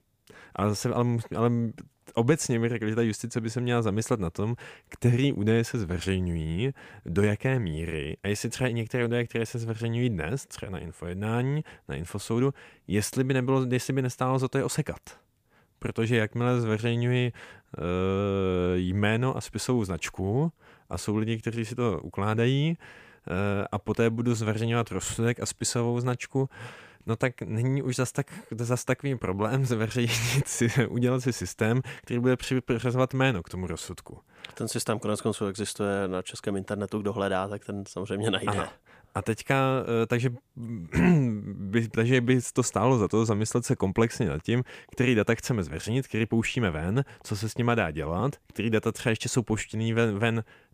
ale. Zase, ale, ale Obecně bych řekl, že ta justice by se měla zamyslet na tom, který údaje se zveřejňují, do jaké míry a jestli třeba i některé údaje, které se zveřejňují dnes, třeba na infojednání, na infosoudu, jestli by nebylo, jestli by nestálo za to je osekat. Protože jakmile zveřejňuji e, jméno a spisovou značku a jsou lidi, kteří si to ukládají e, a poté budu zveřejňovat rozsudek a spisovou značku... No, tak není už zase tak, zas takový problém zveřejnit si, udělat si systém, který bude přeřazovat jméno k tomu rozsudku. Ten systém konec konců existuje na českém internetu, kdo hledá, tak ten samozřejmě najde. A, a teďka, takže by, takže by to stálo za to zamyslet se komplexně nad tím, který data chceme zveřejnit, který pouštíme ven, co se s nimi dá dělat, který data třeba ještě jsou pouštěny ven, ven